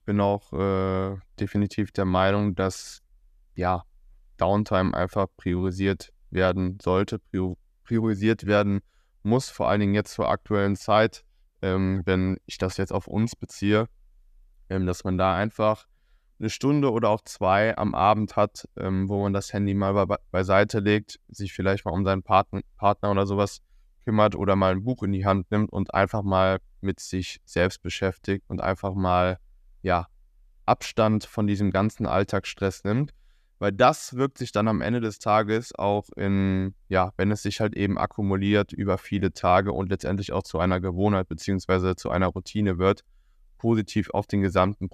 bin auch äh, definitiv der Meinung, dass ja, Downtime einfach priorisiert werden sollte, priorisiert werden muss, vor allen Dingen jetzt zur aktuellen Zeit, ähm, wenn ich das jetzt auf uns beziehe, ähm, dass man da einfach eine Stunde oder auch zwei am Abend hat, ähm, wo man das Handy mal be- beiseite legt, sich vielleicht mal um seinen Partner oder sowas kümmert oder mal ein Buch in die Hand nimmt und einfach mal mit sich selbst beschäftigt und einfach mal ja Abstand von diesem ganzen Alltagsstress nimmt, weil das wirkt sich dann am Ende des Tages auch in ja wenn es sich halt eben akkumuliert über viele Tage und letztendlich auch zu einer Gewohnheit beziehungsweise zu einer Routine wird positiv auf den gesamten